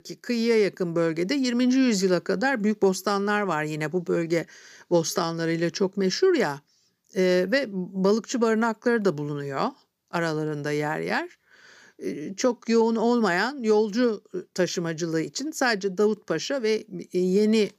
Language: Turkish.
kıyıya yakın bölgede 20. yüzyıla kadar büyük bostanlar var yine bu bölge bostanlarıyla çok meşhur ya ve balıkçı barınakları da bulunuyor aralarında yer yer çok yoğun olmayan yolcu taşımacılığı için sadece Davutpaşa ve Yeni